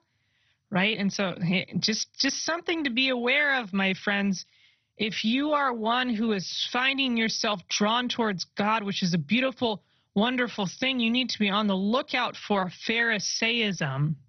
Right, and so just just something to be aware of, my friends. If you are one who is finding yourself drawn towards God, which is a beautiful, wonderful thing, you need to be on the lookout for Pharisaism,